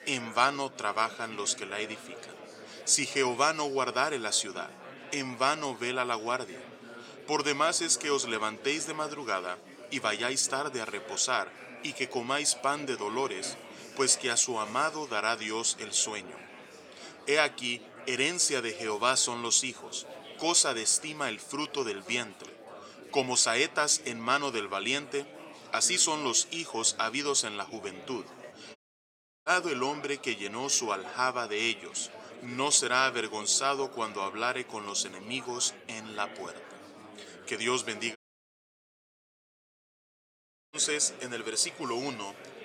en vano trabajan los que la edifican. Si Jehová no guardare la ciudad, en vano vela la guardia. Por demás es que os levantéis de madrugada y vayáis tarde a reposar y que comáis pan de dolores, pues que a su amado dará Dios el sueño. He aquí, herencia de Jehová son los hijos, cosa de estima el fruto del vientre, como saetas en mano del valiente, así son los hijos habidos en la juventud. Bienaventurado el hombre que llenó su aljaba de ellos, no será avergonzado cuando hablare con los enemigos en la puerta. Que Dios bendiga entonces en el versículo 1